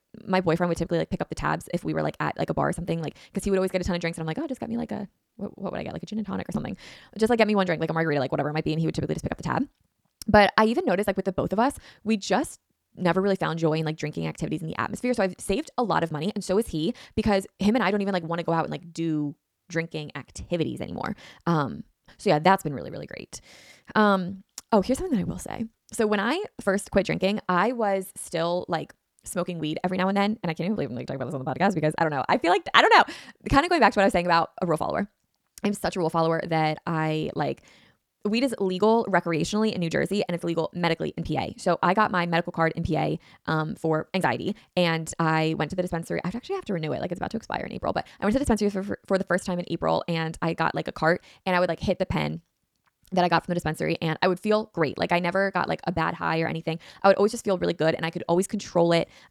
my boyfriend would typically like pick up the tabs if we were like at like a bar or something, like because he would always get a ton of drinks. And I'm like, oh, just get me like a what, what would I get? Like a gin and tonic or something. Just like get me one drink, like a margarita, like whatever it might be. And he would typically just pick up the tab. But I even noticed like with the both of us, we just. Never really found joy in like drinking activities in the atmosphere. So I've saved a lot of money, and so is he, because him and I don't even like want to go out and like do drinking activities anymore. Um, so yeah, that's been really, really great. Um, oh, here's something that I will say. So when I first quit drinking, I was still like, Smoking weed every now and then. And I can't even believe I'm like talking about this on the podcast because I don't know. I feel like, I don't know. Kind of going back to what I was saying about a rule follower. I'm such a rule follower that I like weed is legal recreationally in New Jersey and it's legal medically in PA. So I got my medical card in PA um, for anxiety and i went to the dispensary i actually have to renew it like it's about to expire in april but i went to the dispensary for for the first time in april and i got like a cart and i would like hit the pen that i got from the dispensary and i would feel great like i never got like a bad high or anything i would always just feel really good and i could always control it